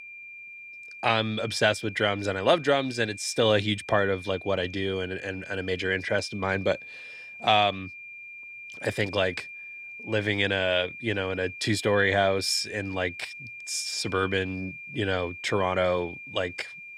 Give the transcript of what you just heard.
I'm obsessed with drums and I love drums and it's still a huge part of like what I do and, and, and a major interest of mine but um I think like living in a you know in a two-story house in like suburban you know Toronto like